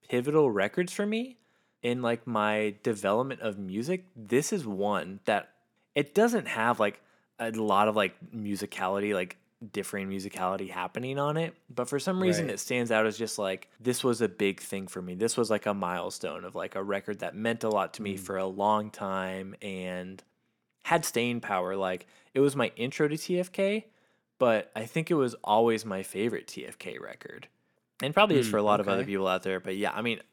pivotal records for me in like my development of music this is one that it doesn't have like a lot of like musicality like differing musicality happening on it but for some reason right. it stands out as just like this was a big thing for me this was like a milestone of like a record that meant a lot to mm. me for a long time and had staying power like it was my intro to tfk but i think it was always my favorite tfk record and probably is mm, for a lot okay. of other people out there but yeah i mean